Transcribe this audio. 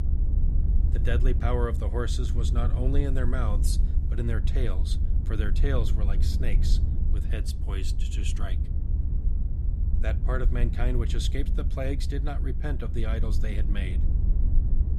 The deadly power of the horses was not only in their mouths, but in their tails. For their tails were like snakes with heads poised to strike. That part of mankind which escaped the plagues did not repent of the idols they had made.